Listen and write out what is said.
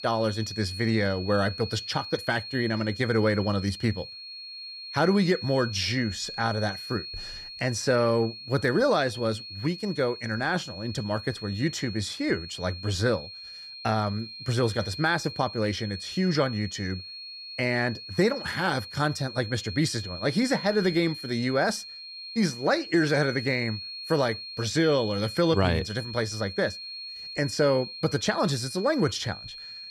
dollars into this video where I built this chocolate factory and I'm going to give it away to one of these people. How do we get more juice out of that fruit? And so, what they realized was we can go international into markets where YouTube is huge, like Brazil. Um, Brazil's got this massive population, it's huge on YouTube, and they don't have content like Mr. Beast is doing. Like, he's ahead of the game for the US, he's light years ahead of the game for like brazil or the philippines right. or different places like this and so but the challenge is it's a language challenge